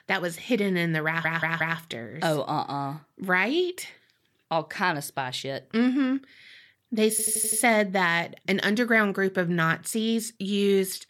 that was hidden in the rafters oh uh-uh right all kind of spy shit mm-hmm they said that an underground group of nazis used